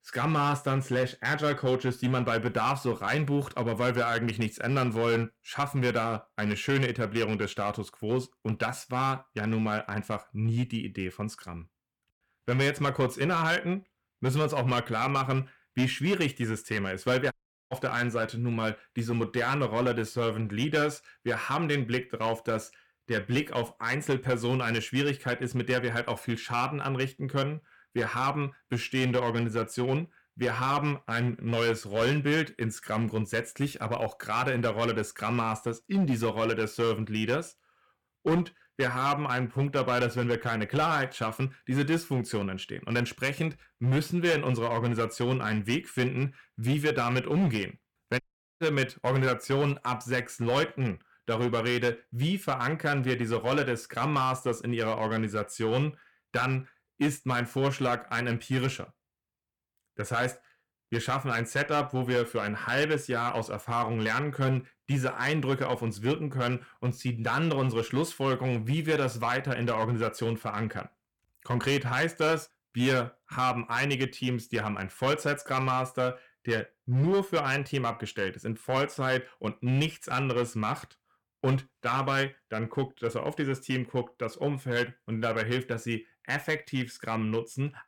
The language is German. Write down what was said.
Scrum Mastern slash Agile Coaches, die man bei Bedarf so reinbucht, aber weil wir eigentlich nichts ändern wollen, schaffen wir da eine schöne Etablierung des Status Quo. Und das war ja nun mal einfach nie die Idee von Scrum. Wenn wir jetzt mal kurz innehalten, müssen wir uns auch mal klar machen, wie schwierig dieses Thema ist. Weil wir auf der einen Seite nun mal diese moderne Rolle des Servant Leaders. Wir haben den Blick darauf, dass der Blick auf Einzelpersonen eine Schwierigkeit ist, mit der wir halt auch viel Schaden anrichten können. Wir haben bestehende Organisationen. Wir haben ein neues Rollenbild in Scrum grundsätzlich, aber auch gerade in der Rolle des Scrum Masters in dieser Rolle des Servant Leaders. Und wir haben einen Punkt dabei, dass wenn wir keine Klarheit schaffen, diese Dysfunktionen entstehen. Und entsprechend müssen wir in unserer Organisation einen Weg finden, wie wir damit umgehen. Wenn heute mit Organisationen ab sechs Leuten darüber rede, wie verankern wir diese Rolle des Scrum Masters in ihrer Organisation, dann ist mein Vorschlag ein empirischer. Das heißt. Wir schaffen ein Setup, wo wir für ein halbes Jahr aus Erfahrung lernen können, diese Eindrücke auf uns wirken können und ziehen dann unsere Schlussfolgerungen, wie wir das weiter in der Organisation verankern. Konkret heißt das, wir haben einige Teams, die haben einen Vollzeit-Scrum-Master, der nur für ein Team abgestellt ist, in Vollzeit und nichts anderes macht und dabei dann guckt, dass er auf dieses Team guckt, das Umfeld und dabei hilft, dass sie effektiv Scrum nutzen